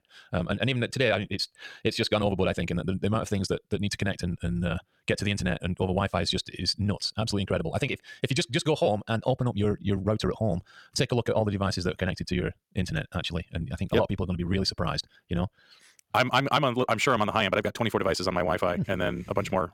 um, and, and even today i mean it's it's just gone overboard i think and the, the amount of things that that need to connect and and uh, get to the internet and over wi-fi is just is nuts absolutely incredible i think if if you just just go home and open up your your router at home take a look at all the devices that are connected to your internet actually and i think a yep. lot of people are going to be really surprised you know I'm I'm on I'm, I'm sure I'm on the high end, but I've got 24 devices on my Wi-Fi, mm. and then a bunch more